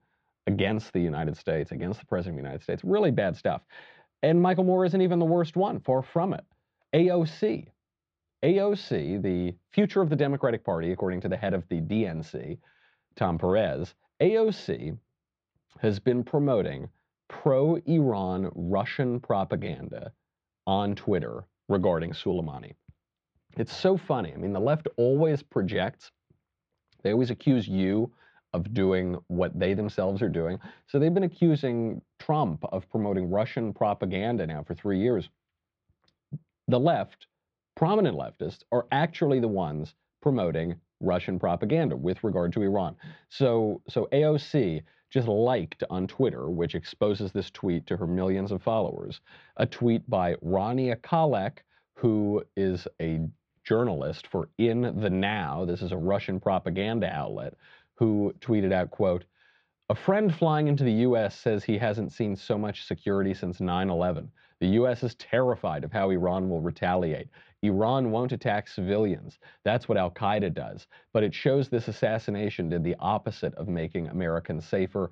against the United States, against the president of the United States—really bad stuff and michael moore isn't even the worst one far from it aoc aoc the future of the democratic party according to the head of the dnc tom perez aoc has been promoting pro-iran russian propaganda on twitter regarding suleimani it's so funny i mean the left always projects they always accuse you of doing what they themselves are doing. So they've been accusing Trump of promoting Russian propaganda now for 3 years. The left, prominent leftists are actually the ones promoting Russian propaganda with regard to Iran. So so AOC just liked on Twitter which exposes this tweet to her millions of followers, a tweet by Rania Akalek, who is a journalist for In the Now, this is a Russian propaganda outlet. Who tweeted out, quote, A friend flying into the U.S. says he hasn't seen so much security since 9 11. The U.S. is terrified of how Iran will retaliate. Iran won't attack civilians. That's what Al Qaeda does. But it shows this assassination did the opposite of making Americans safer,